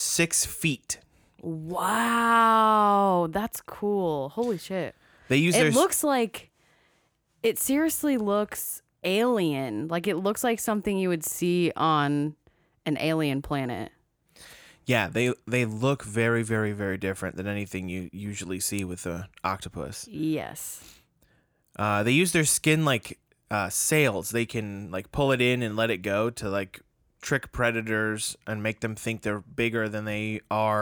six feet. Wow, that's cool! Holy shit! They use It their looks st- like it seriously looks alien. Like it looks like something you would see on an alien planet yeah they, they look very very very different than anything you usually see with an octopus yes uh, they use their skin like uh, sails they can like pull it in and let it go to like trick predators and make them think they're bigger than they